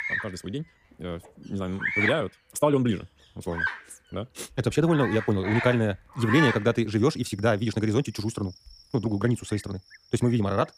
там, каждый свой день э, не знаю, проверяют, стал ли он ближе, условно. Да? Это вообще довольно, я понял, уникальное явление, когда ты живешь и всегда видишь на горизонте чужую страну, ну, другую границу своей страны. То есть мы видим Арарат,